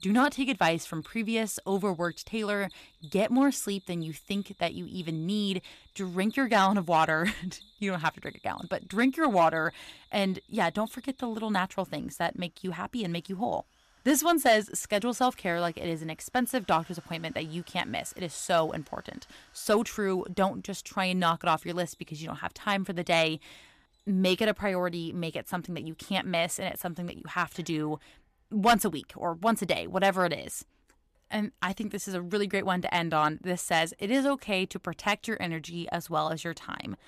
do not take advice from previous overworked tailor get more sleep than you think that you even need drink your gallon of water you don't have to drink a gallon but drink your water and yeah don't forget the little natural things that make you happy and make you whole this one says, schedule self care like it is an expensive doctor's appointment that you can't miss. It is so important. So true. Don't just try and knock it off your list because you don't have time for the day. Make it a priority. Make it something that you can't miss and it's something that you have to do once a week or once a day, whatever it is. And I think this is a really great one to end on. This says, it is okay to protect your energy as well as your time.